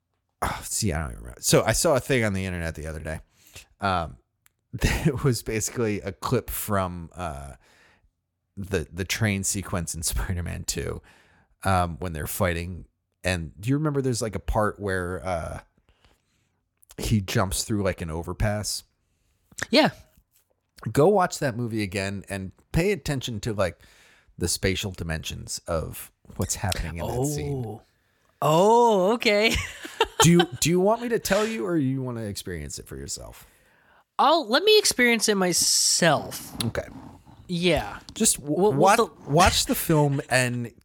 Oh, see, I don't even remember. So, I saw a thing on the internet the other day. It um, was basically a clip from uh, the the train sequence in Spider Man Two um, when they're fighting. And do you remember? There's like a part where uh, he jumps through like an overpass. Yeah. Go watch that movie again and pay attention to like the spatial dimensions of what's happening in oh. that scene. Oh, okay. do you do you want me to tell you, or do you want to experience it for yourself? i let me experience it myself. Okay. Yeah. Just w- we'll, watch what the- watch the film and